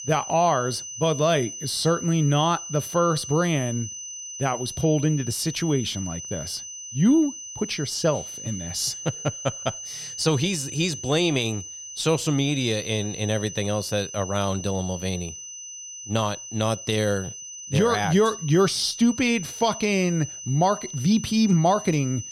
that ours Bud Light is certainly not the first brand that was pulled into the situation like this you put yourself in this so he's he's blaming Social media and and everything else that around Dylan Mulvaney, not not there. Your your stupid fucking market VP marketing